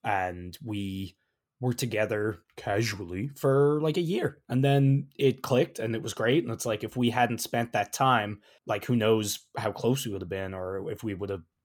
and we were together casually for like a year. And then it clicked and it was great. And it's like if we hadn't spent that time, like who knows how close we would have been or if we would have